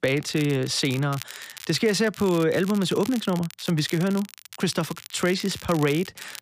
til øh, senere. Det skal sker se på albumets åbningsnummer, som vi skal høre nu. Christopher Tracy's Parade,